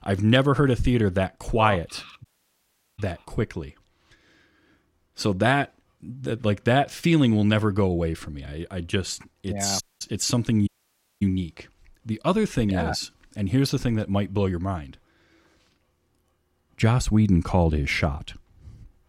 I've never heard a theater that quiet oh. that quickly. So that, that, like, that feeling will never go away from me. I, I just it's yeah. it's something unique. The other thing yeah. is, and here's the thing that might blow your mind. Joss Whedon called his shot.